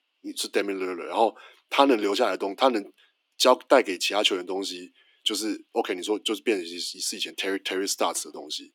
，是 d a m i a l i l l a r 然后他能留下来的东，他能交带给其他球员的东西，就是 OK。你说就是变成是以,以,以前 Terry Terry s t a r t s 的东西